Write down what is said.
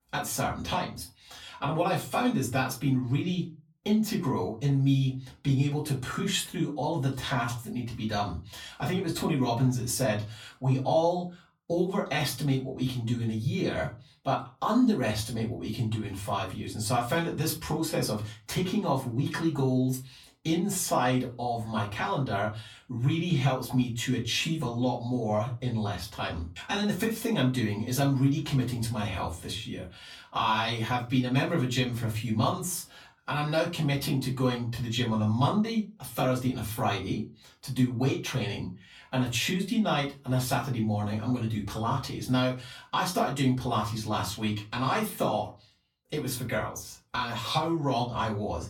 at certain times. And what I've found is that's been really Integral in me being able to push through all of the tasks that need to be done. I think it was Tony Robbins that said, We all overestimate what we can do in a year, but underestimate what we can do in five years. And so I found that this process of taking off weekly goals inside of my calendar really helps me to achieve a lot more in less time. And then the fifth thing I'm doing is I'm really committing to my health this year. I have been a member of a gym for a few months. And I'm now committing to going to the gym on a Monday, a Thursday and a Friday to do weight training and a Tuesday night and a Saturday morning. I'm going to do Pilates. Now I started doing Pilates last week and I thought it was for girls and how wrong I was.